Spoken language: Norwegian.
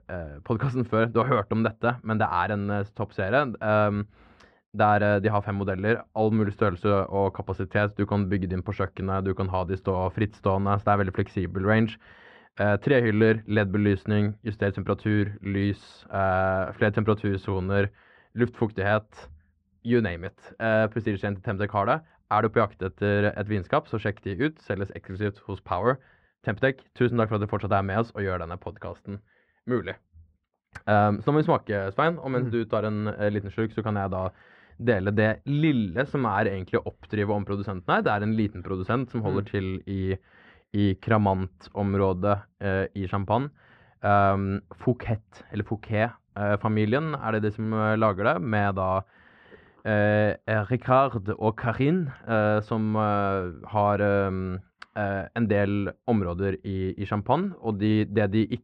podkasten før Du har hørt om dette, men det er en uh, topp serie. Um, der de har fem modeller. All mulig størrelse og kapasitet, du kan bygge dem inn på kjøkkenet, du kan ha dem stå, frittstående, så det er en veldig fleksibel range. Eh, trehyller, led-belysning, justert temperatur, lys, eh, flere temperatursoner, luftfuktighet, you name it. Eh, Prestige 1 til TempTec har det. Er du på jakt etter et vinskap, så sjekk de ut. Selges exclusivt hos Power. TempTec, tusen takk for at du fortsatt er med oss og gjør denne podkasten mulig. Um, så da må vi smake, Svein, og mens mm. du tar en eh, liten slurk, så kan jeg da dele det lille som er å oppdrive om produsenten. Nei, det er en liten produsent som holder mm. til i, i Kramant-området eh, i champagne. Um, Fouquet Eller Fouquet-familien eh, er det de som lager det, med da eh, Ricard og Carin, eh, som eh, har um, eh, en del områder i, i champagne, og de, det de